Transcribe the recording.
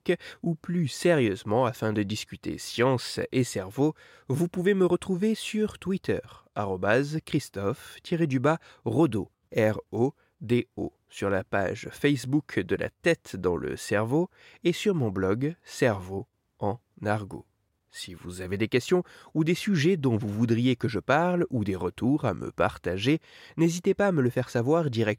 ou plus sérieusement afin de discuter science et cerveau vous pouvez me retrouver sur twitter@ christophe tiré r o d o sur la page facebook de la tête dans le cerveau et sur mon blog cerveau en argot si vous avez des questions ou des sujets dont vous voudriez que je parle ou des retours à me partager, n'hésitez pas à me le faire savoir